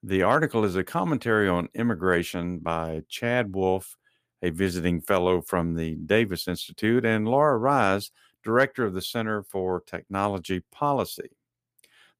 The article is a commentary on immigration by Chad Wolf, a visiting fellow from the Davis Institute, and Laura Rise, director of the Center for Technology Policy.